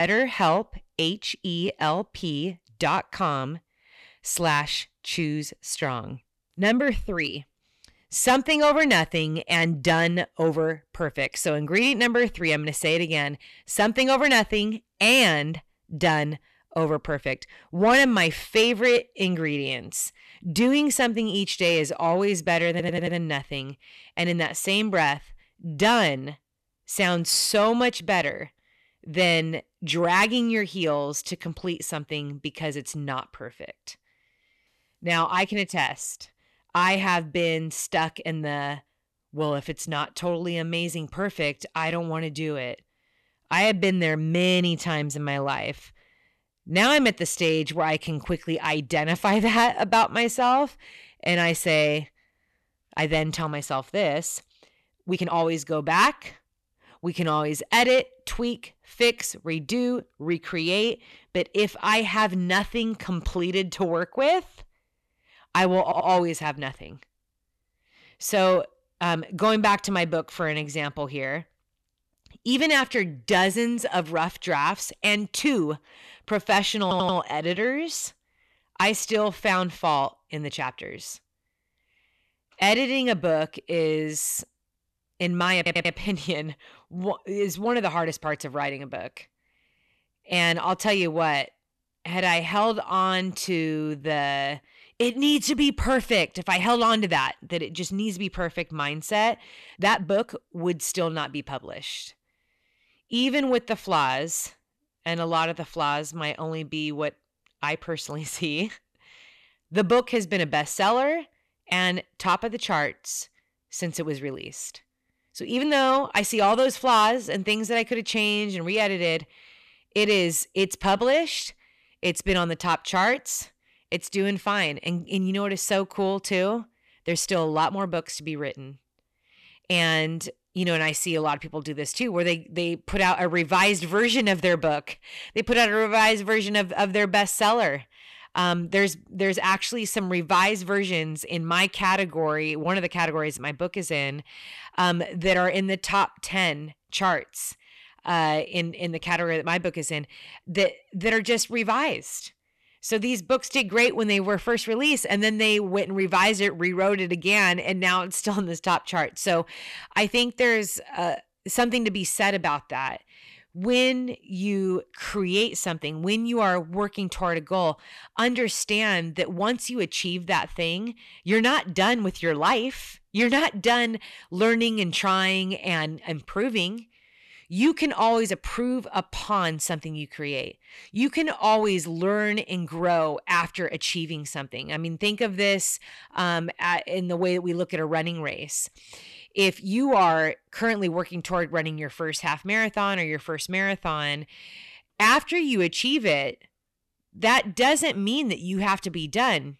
H-E-L-P dot slash Choose strong. Number three, something over nothing and done over perfect. So, ingredient number three, I'm going to say it again something over nothing and done over perfect. One of my favorite ingredients. Doing something each day is always better than nothing. And in that same breath, done sounds so much better than dragging your heels to complete something because it's not perfect. Now, I can attest I have been stuck in the. Well, if it's not totally amazing, perfect, I don't want to do it. I have been there many times in my life. Now I'm at the stage where I can quickly identify that about myself. And I say, I then tell myself this we can always go back, we can always edit, tweak, fix, redo, recreate. But if I have nothing completed to work with, i will always have nothing so um, going back to my book for an example here even after dozens of rough drafts and two professional editors i still found fault in the chapters editing a book is in my opinion w- is one of the hardest parts of writing a book and i'll tell you what had i held on to the it needs to be perfect. If I held on to that, that it just needs to be perfect mindset, that book would still not be published. Even with the flaws, and a lot of the flaws might only be what I personally see. The book has been a bestseller and top of the charts since it was released. So even though I see all those flaws and things that I could have changed and re-edited, it is it's published. It's been on the top charts. It's doing fine. And, and you know what is so cool too? There's still a lot more books to be written. And, you know, and I see a lot of people do this too, where they they put out a revised version of their book. They put out a revised version of, of their bestseller. Um, there's there's actually some revised versions in my category, one of the categories that my book is in, um, that are in the top 10 charts uh, in in the category that my book is in that that are just revised. So, these books did great when they were first released, and then they went and revised it, rewrote it again, and now it's still in this top chart. So, I think there's uh, something to be said about that. When you create something, when you are working toward a goal, understand that once you achieve that thing, you're not done with your life. You're not done learning and trying and improving. You can always approve upon something you create. You can always learn and grow after achieving something. I mean, think of this um, at, in the way that we look at a running race. If you are currently working toward running your first half marathon or your first marathon, after you achieve it, that doesn't mean that you have to be done.